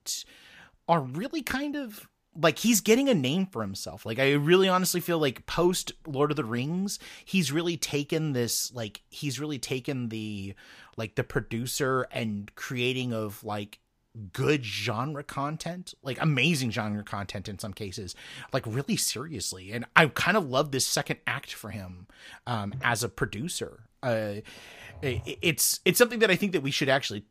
are really kind of like he's getting a name for himself like i really honestly feel like post lord of the rings he's really taken this like he's really taken the like the producer and creating of like good genre content like amazing genre content in some cases like really seriously and i kind of love this second act for him um as a producer uh, it, it's it's something that I think that we should actually